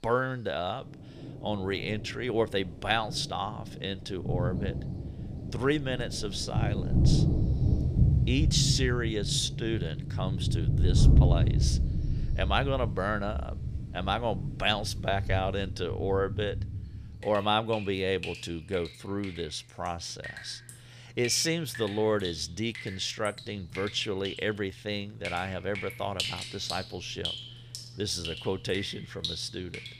burned up on reentry or if they bounced off into orbit. Three minutes of silence. Each serious student comes to this place. Am I going to burn up? Am I going to bounce back out into orbit? Or am I going to be able to go through this process? It seems the Lord is deconstructing virtually everything that I have ever thought about discipleship. This is a quotation from a student.